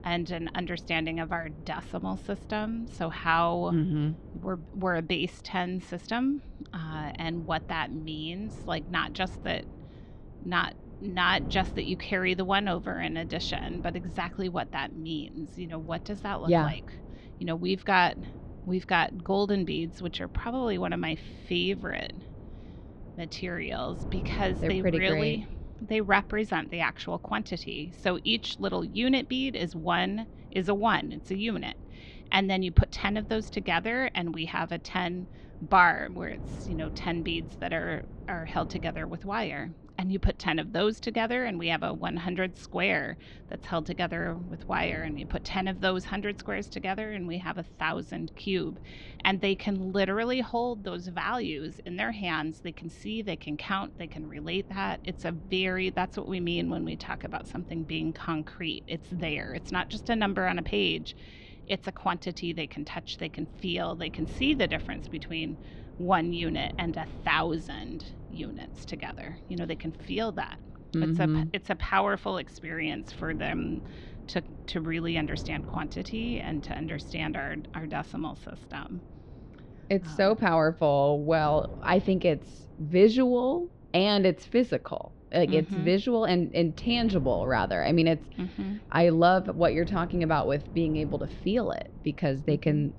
and an understanding of our decimal system so how mm-hmm. we're, we're a base 10 system uh, and what that means like not just that not not just that you carry the one over in addition but exactly what that means you know what does that look yeah. like you know we've got we've got golden beads which are probably one of my favorite materials because They're they pretty really great they represent the actual quantity so each little unit bead is one is a one it's a unit and then you put 10 of those together and we have a 10 bar where it's you know 10 beads that are are held together with wire. And you put 10 of those together, and we have a 100 square that's held together with wire. And you put 10 of those 100 squares together, and we have a thousand cube. And they can literally hold those values in their hands. They can see, they can count, they can relate that. It's a very, that's what we mean when we talk about something being concrete. It's there. It's not just a number on a page, it's a quantity they can touch, they can feel, they can see the difference between one unit and a thousand units together you know they can feel that mm-hmm. it's a it's a powerful experience for them to to really understand quantity and to understand our our decimal system it's um. so powerful well i think it's visual and it's physical like mm-hmm. it's visual and and tangible rather. I mean, it's mm-hmm. I love what you're talking about with being able to feel it because they can